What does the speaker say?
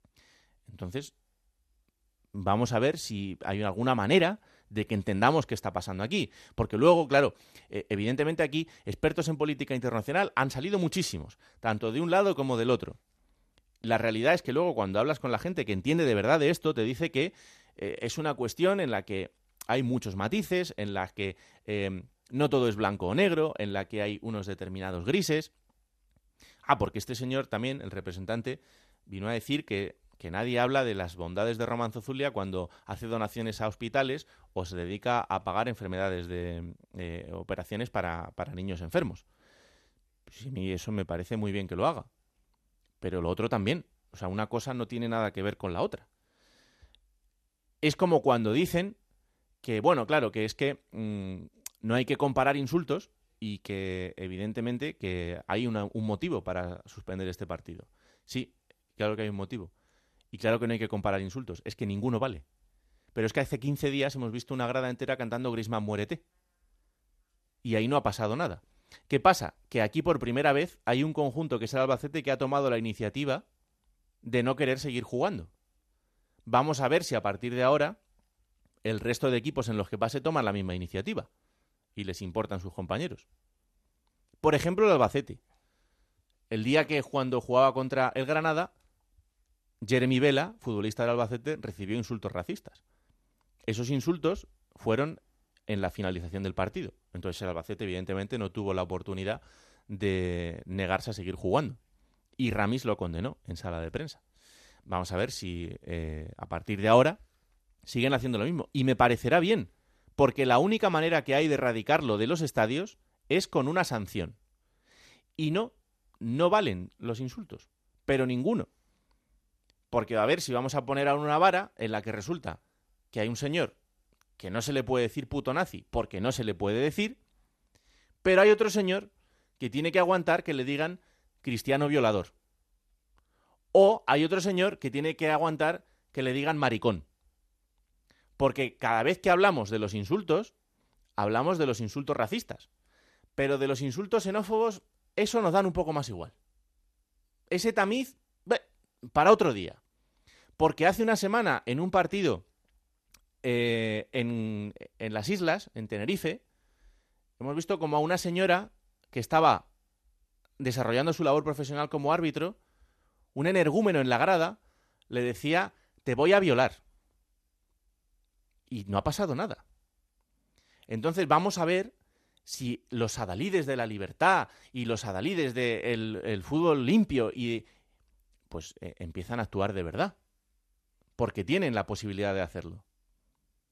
Entonces, vamos a ver si hay alguna manera de que entendamos qué está pasando aquí. Porque luego, claro, evidentemente aquí, expertos en política internacional han salido muchísimos, tanto de un lado como del otro. La realidad es que luego, cuando hablas con la gente que entiende de verdad de esto, te dice que eh, es una cuestión en la que hay muchos matices, en la que eh, no todo es blanco o negro, en la que hay unos determinados grises. Ah, porque este señor también, el representante, vino a decir que, que nadie habla de las bondades de Romanzo Zulia cuando hace donaciones a hospitales o se dedica a pagar enfermedades de eh, operaciones para, para niños enfermos. Sí, pues, eso me parece muy bien que lo haga. Pero lo otro también. O sea, una cosa no tiene nada que ver con la otra. Es como cuando dicen que, bueno, claro, que es que mmm, no hay que comparar insultos. Y que evidentemente que hay una, un motivo para suspender este partido. Sí, claro que hay un motivo. Y claro que no hay que comparar insultos. Es que ninguno vale. Pero es que hace 15 días hemos visto una grada entera cantando Griezmann muérete. Y ahí no ha pasado nada. ¿Qué pasa? Que aquí por primera vez hay un conjunto que es el Albacete que ha tomado la iniciativa de no querer seguir jugando. Vamos a ver si a partir de ahora el resto de equipos en los que pase toman la misma iniciativa y les importan sus compañeros. Por ejemplo, el Albacete. El día que cuando jugaba contra el Granada, Jeremy Vela, futbolista del Albacete, recibió insultos racistas. Esos insultos fueron en la finalización del partido. Entonces el Albacete, evidentemente, no tuvo la oportunidad de negarse a seguir jugando. Y Ramis lo condenó en sala de prensa. Vamos a ver si eh, a partir de ahora siguen haciendo lo mismo. Y me parecerá bien. Porque la única manera que hay de erradicarlo de los estadios es con una sanción. Y no, no valen los insultos, pero ninguno. Porque a ver, si vamos a poner a una vara en la que resulta que hay un señor que no se le puede decir puto nazi, porque no se le puede decir, pero hay otro señor que tiene que aguantar que le digan cristiano violador. O hay otro señor que tiene que aguantar que le digan maricón. Porque cada vez que hablamos de los insultos, hablamos de los insultos racistas. Pero de los insultos xenófobos, eso nos dan un poco más igual. Ese tamiz, para otro día. Porque hace una semana, en un partido eh, en, en las islas, en Tenerife, hemos visto como a una señora que estaba desarrollando su labor profesional como árbitro, un energúmeno en la grada le decía, te voy a violar. Y no ha pasado nada. Entonces vamos a ver si los adalides de la libertad y los adalides del de el fútbol limpio y pues eh, empiezan a actuar de verdad. Porque tienen la posibilidad de hacerlo.